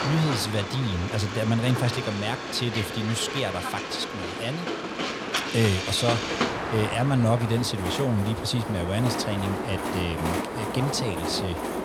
nyhedsværdien, altså at man rent faktisk lægger mærke til det, fordi nu sker der faktisk noget andet, øh, og så, er man nok i den situation, lige præcis med awareness-træning, at gentagelse,